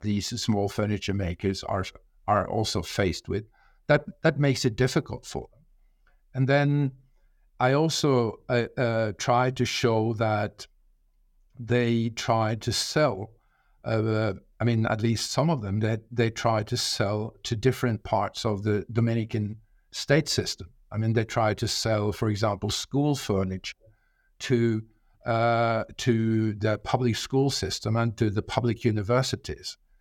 these small furniture makers are are also faced with that that makes it difficult for them. And then I also uh, uh, tried to show that they tried to sell uh, I mean at least some of them that they, they tried to sell to different parts of the Dominican state system. I mean they tried to sell, for example, school furniture, to uh, to the public school system and to the public universities,